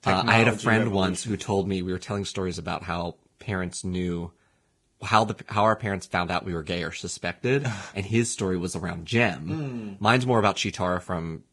uh, I had a friend revolution. once who told me we were telling stories about how parents knew. How the how our parents found out we were gay or suspected, and his story was around gem. Mm. Mine's more about Chitara from